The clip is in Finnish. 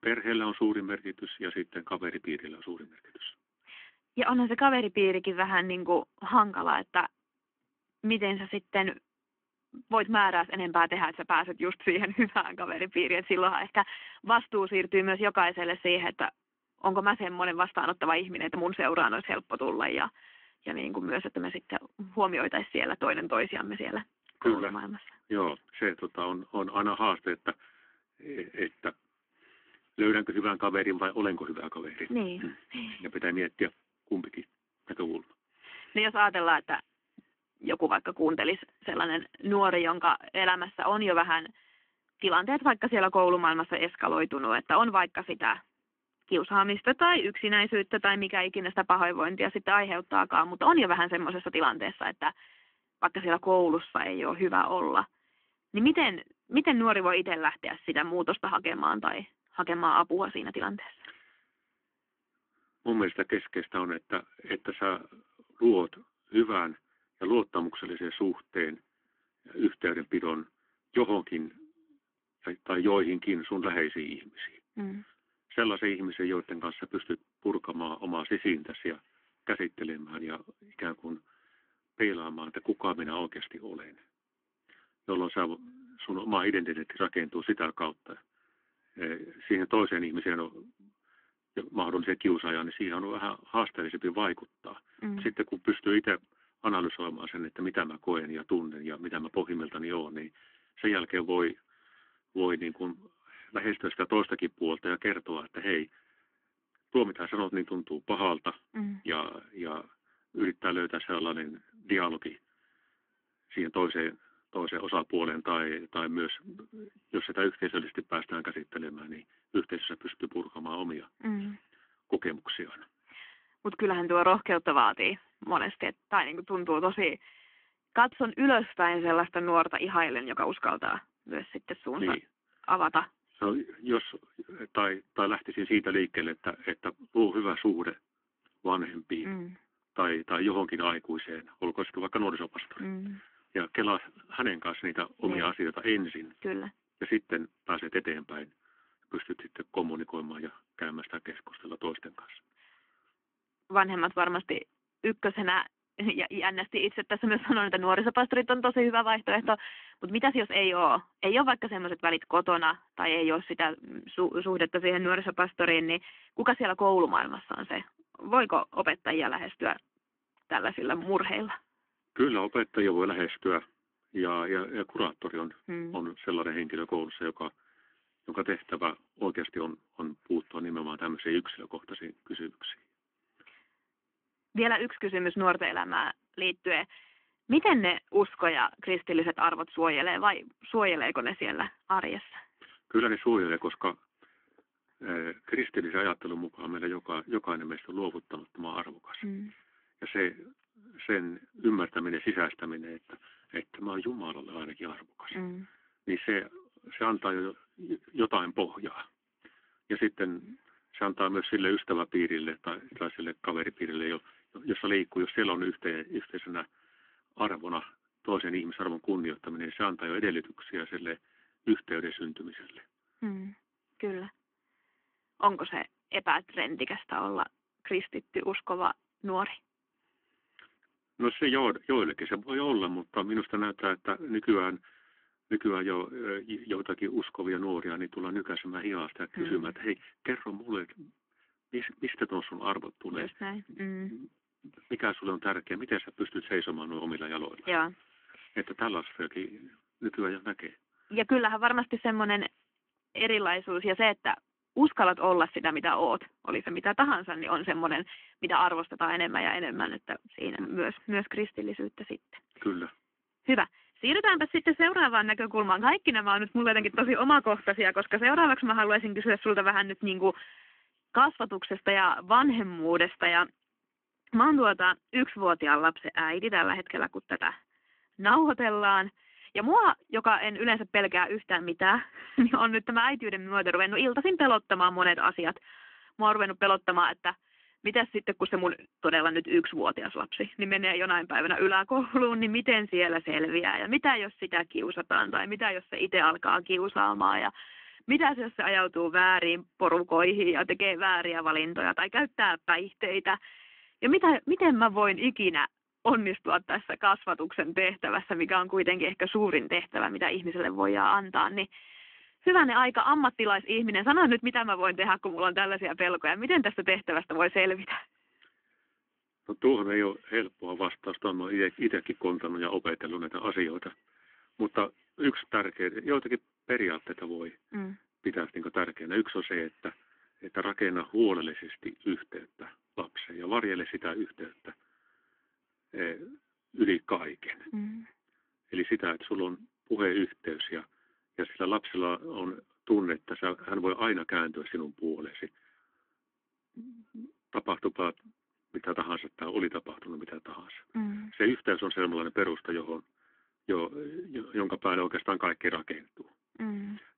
perheellä on suuri merkitys ja sitten kaveripiirillä on suuri merkitys. Ja onhan se kaveripiirikin vähän niin kuin hankala, että miten sä sitten voit määrää enempää tehdä, että sä pääset just siihen hyvään kaveripiiriin. silloin ehkä vastuu siirtyy myös jokaiselle siihen, että onko mä semmoinen vastaanottava ihminen, että mun seuraan olisi helppo tulla. Ja, ja niin kuin myös, että me sitten huomioitaisiin siellä toinen toisiamme siellä Kyllä. maailmassa. Joo, se tota, on, on aina haaste, että, että, löydänkö hyvän kaverin vai olenko hyvä kaveri. Niin. Siinä pitää miettiä kumpikin näkökulma. No jos ajatellaan, että joku vaikka kuuntelis sellainen nuori, jonka elämässä on jo vähän tilanteet, vaikka siellä koulumaailmassa eskaloitunut, että on vaikka sitä kiusaamista tai yksinäisyyttä tai mikä ikinä sitä pahoinvointia sitten aiheuttaakaan, mutta on jo vähän semmoisessa tilanteessa, että vaikka siellä koulussa ei ole hyvä olla, niin miten, miten nuori voi itse lähteä sitä muutosta hakemaan tai hakemaan apua siinä tilanteessa? Mun mielestä keskeistä on, että, että sä luot hyvän. Ja luottamukselliseen suhteen ja yhteydenpidon johonkin tai joihinkin sun läheisiin ihmisiin. Mm-hmm. Sellaisen ihmisen, joiden kanssa sä pystyt purkamaan omaa sisintäsi ja käsittelemään ja ikään kuin peilaamaan, että kuka minä oikeasti olen. Jolloin sä, sun oma identiteetti rakentuu sitä kautta siihen toiseen ihmiseen ja mahdolliseen kiusaajaan, niin siihen on vähän haasteellisempi vaikuttaa. Mm-hmm. Sitten kun pystyy itse analysoimaan sen, että mitä mä koen ja tunnen ja mitä mä pohjimmiltani oon, niin sen jälkeen voi, voi niin kuin lähestyä sitä toistakin puolta ja kertoa, että hei, tuo mitä sanot, niin tuntuu pahalta mm. ja, ja yrittää löytää sellainen dialogi siihen toiseen, toiseen osapuoleen tai, tai myös, jos sitä yhteisöllisesti päästään käsittelemään, niin yhteisössä pystyy purkamaan omia mm. kokemuksiaan. Mutta kyllähän tuo rohkeutta vaatii monesti. Että tai niinku tuntuu tosi. Katson ylöspäin sellaista nuorta ihailen, joka uskaltaa myös sitten suunsa niin. avata. No, jos, tai, tai lähtisin siitä liikkeelle, että, että luo hyvä suhde vanhempiin mm. tai, tai johonkin aikuiseen. Olkoon sitten vaikka nuorisopastori. Mm. Ja kelaa hänen kanssa niitä omia niin. asioita ensin. Kyllä. Ja sitten pääset eteenpäin. Pystyt sitten kommunikoimaan ja käymään sitä keskustella toisten kanssa. Vanhemmat varmasti ykkösenä ja jännästi itse tässä myös sanon, että nuorisopastorit on tosi hyvä vaihtoehto. Mm. Mutta mitä jos ei ole? Ei ole vaikka semmoiset välit kotona tai ei ole sitä su- suhdetta siihen nuorisopastoriin, niin kuka siellä koulumaailmassa on se? Voiko opettajia lähestyä tällaisilla murheilla? Kyllä opettaja voi lähestyä ja, ja, ja kuraattori on, mm. on sellainen henkilö koulussa, jonka joka tehtävä oikeasti on, on puuttua nimenomaan tämmöisiin yksilökohtaisiin kysymyksiin. Vielä yksi kysymys nuorten elämää liittyen. Miten ne usko ja kristilliset arvot suojelee vai suojeleeko ne siellä arjessa? Kyllä ne suojelee, koska kristillisen ajattelun mukaan meillä joka, jokainen meistä on luovuttamattoman arvokas. Mm. Ja se, sen ymmärtäminen ja sisäistäminen, että, että mä oon Jumalalle ainakin arvokas, mm. niin se, se antaa jo jotain pohjaa. Ja sitten se antaa myös sille ystäväpiirille tai sille kaveripiirille jo jossa liikkuu, jos siellä on yhte, yhteisenä arvona toisen ihmisarvon kunnioittaminen, niin se antaa jo edellytyksiä sille yhteyden syntymiselle. Mm, kyllä. Onko se epätrendikästä olla kristitty uskova nuori? No se jo, joillekin se voi olla, mutta minusta näyttää, että nykyään, nykyään jo joitakin uskovia nuoria – niin tullaan nykäisemään hihasta ja kysymään, että hei, kerro mulle, että mis, mistä tuon sun arvot tulee? Just näin. Mm. Mikä sulle on tärkeää? Miten sä pystyt seisomaan nuo omilla jaloillasi? Joo. Että tällaista nykyään näkee. Ja kyllähän varmasti semmoinen erilaisuus ja se, että uskallat olla sitä, mitä oot, oli se mitä tahansa, niin on semmoinen, mitä arvostetaan enemmän ja enemmän, että siinä mm. myös, myös kristillisyyttä sitten. Kyllä. Hyvä. Siirrytäänpä sitten seuraavaan näkökulmaan. Kaikki nämä on nyt mulle jotenkin tosi omakohtaisia, koska seuraavaksi mä haluaisin kysyä sulta vähän nyt niinku kasvatuksesta ja vanhemmuudesta ja Mä oon tuota yksivuotiaan lapsen äiti tällä hetkellä, kun tätä nauhoitellaan. Ja mua, joka en yleensä pelkää yhtään mitään, niin on nyt tämä äitiyden myötä ruvennut iltaisin pelottamaan monet asiat. Mua on ruvennut pelottamaan, että mitä sitten, kun se mun todella nyt yksivuotias lapsi niin menee jonain päivänä yläkouluun, niin miten siellä selviää? Ja mitä jos sitä kiusataan? Tai mitä jos se itse alkaa kiusaamaan? Ja mitä jos se ajautuu väärin porukoihin ja tekee vääriä valintoja tai käyttää päihteitä? Ja mitä, miten mä voin ikinä onnistua tässä kasvatuksen tehtävässä, mikä on kuitenkin ehkä suurin tehtävä, mitä ihmiselle voidaan antaa. Niin Hyvänä aika, ammattilaisihminen. Sano nyt, mitä mä voin tehdä, kun mulla on tällaisia pelkoja. Miten tästä tehtävästä voi selvitä? No Tuohon ei ole helppoa vastausta. Mä oon itsekin kontannut ja opetellut näitä asioita. Mutta yksi tärkeä, joitakin periaatteita voi mm. pitää niin tärkeänä. Yksi on se, että, että rakenna huolellisesti yhteyttä lapsen ja varjele sitä yhteyttä e, yli kaiken. Mm. Eli sitä, että sulla on puheyhteys ja, ja sillä lapsella on tunne, että sä, hän voi aina kääntyä sinun puoleesi, tapahtupa mitä tahansa tai oli tapahtunut mitä tahansa. Mm. Se yhteys on sellainen perusta, johon jo, jo, jonka päälle oikeastaan kaikki rakentuu. Mm.